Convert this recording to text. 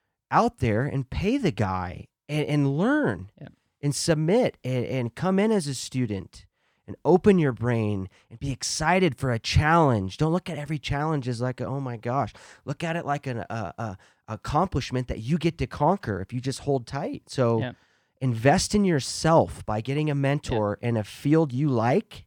out there and pay the guy and, and learn yeah. and submit and, and come in as a student and open your brain and be excited for a challenge. Don't look at every challenge as like, a, oh my gosh, look at it like an a, a, accomplishment that you get to conquer if you just hold tight. So yeah. invest in yourself by getting a mentor yeah. in a field you like.